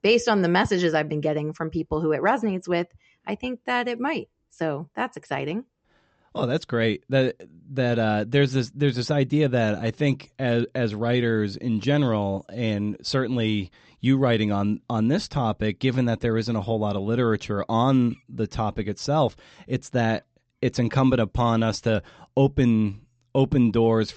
based on the messages I've been getting from people who it resonates with, I think that it might. So that's exciting. Oh, that's great that that uh, there's this there's this idea that I think as as writers in general, and certainly you writing on on this topic, given that there isn't a whole lot of literature on the topic itself, it's that it's incumbent upon us to open. Open doors